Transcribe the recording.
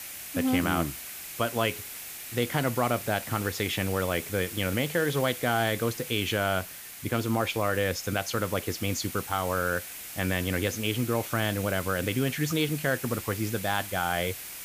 mm-hmm. came out, but like. They kind of brought up that conversation where, like, the you know the main character is a white guy goes to Asia, becomes a martial artist, and that's sort of like his main superpower. And then you know he has an Asian girlfriend and whatever. And they do introduce an Asian character, but of course he's the bad guy,